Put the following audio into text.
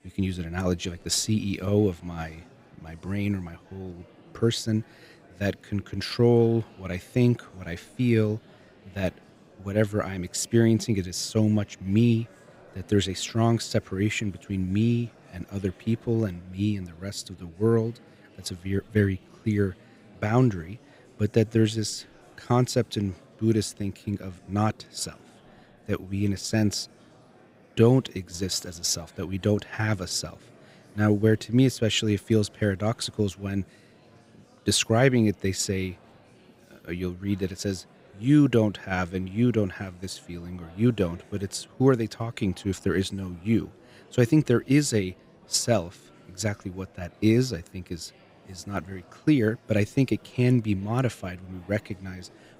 We can use an analogy like the CEO of my my brain or my whole person that can control what I think, what I feel, that whatever I'm experiencing, it is so much me that there's a strong separation between me and other people and me and the rest of the world. That's a very very clear boundary, but that there's this concept in Buddhist thinking of not self, that we in a sense don't exist as a self that we don't have a self now where to me especially it feels paradoxical is when describing it they say uh, you'll read that it says you don't have and you don't have this feeling or you don't but it's who are they talking to if there is no you so i think there is a self exactly what that is i think is is not very clear but i think it can be modified when we recognize